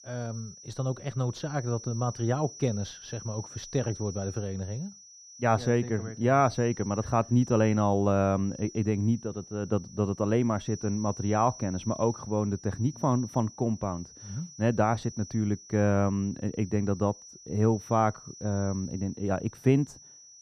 um, is dan ook echt noodzakelijk dat de materiaalkennis zeg maar ook versterkt wordt bij de verenigingen? Ja zeker. ja, zeker. Maar dat gaat niet alleen al, uh, ik denk niet dat het, uh, dat, dat het alleen maar zit in materiaalkennis, maar ook gewoon de techniek van, van compound. Uh-huh. Nee, daar zit natuurlijk, um, ik denk dat dat heel vaak, um, ik, denk, ja, ik vind